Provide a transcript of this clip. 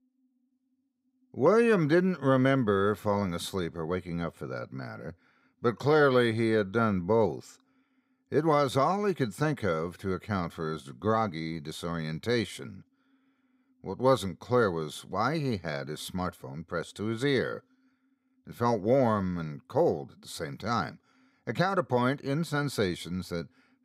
William didn't remember falling asleep or waking up for that matter, but clearly he had done both. It was all he could think of to account for his groggy disorientation. What wasn't clear was why he had his smartphone pressed to his ear. It felt warm and cold at the same time. A counterpoint in sensations that